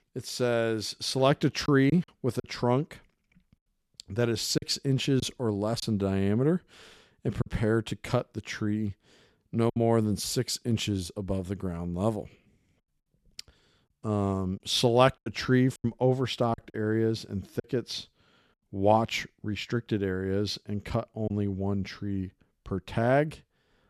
it says select a tree with a trunk that is six inches or less in diameter and prepare to cut the tree no more than six inches above the ground level. Um, select a tree from overstocked areas and thickets. Watch restricted areas and cut only one tree per tag.